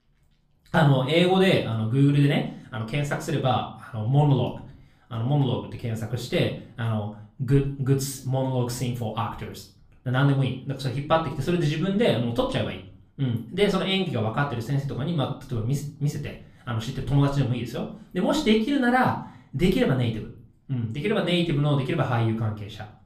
。あの、英語で、Google ググでね、あの検索すれば、あのモノログ。あのモノログって検索して、あのグッ、グッ o d s m ー n o l o g ー c e n e for Actors。何でもいい。だからそれ引っ張ってきて、それで自分でもう撮っちゃえばいい。うん、で、その演技が分かってる先生とかに、まあ、例えば見せ,見せて、あの、知ってる友達でもいいですよ。で、もしできるなら、できればネイティブ。うん。できればネイティブの、できれば俳優関係者